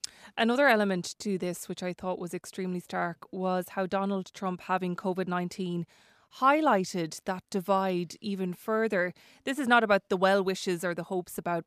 Another element to this, which I thought was extremely stark, was how Donald Trump having COVID 19 highlighted that divide even further. This is not about the well wishes or the hopes about